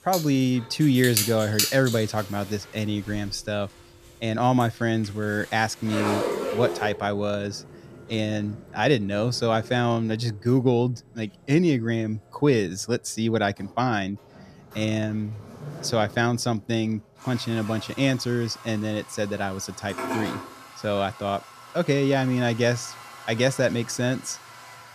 probably 2 years ago I heard everybody talking about this Enneagram stuff. And all my friends were asking me what type I was. And I didn't know. So I found, I just Googled like Enneagram quiz. Let's see what I can find. And so I found something, punching in a bunch of answers. And then it said that I was a type three. So I thought, okay, yeah, I mean, I guess, I guess that makes sense.